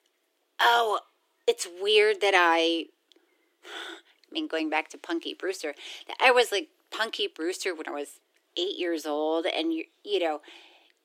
Oh, it's weird that I, I mean, going back to Punky Brewster, I was like Punky Brewster when I was. Eight years old, and you—you you know,